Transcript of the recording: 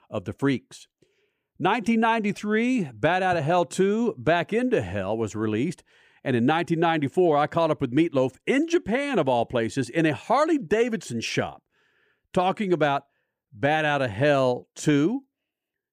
of the freaks. 1993, "Bad Out of Hell" two, "Back into Hell" was released, and in 1994, I caught up with Meatloaf in Japan, of all places, in a Harley Davidson shop, talking about "Bad Out of Hell" two,